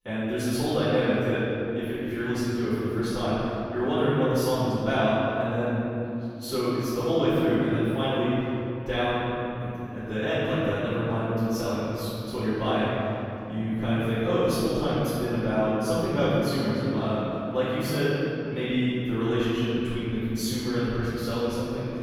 and there's this whole dynamic that, if, if you're listening to it for the first time, you're wondering what the song is about, and then, so it's the whole way through, and then finally down... At at the end, like that. Never mind what's been selling; it's it's what you're buying. You kind of think, oh, this whole time it's been about something about consumerism. Uh, like you said, maybe the relationship between the consumer and the person selling something.